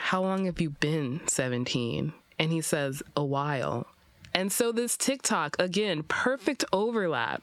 How long have you been 17? And he says, a while. And so this TikTok, again, perfect overlap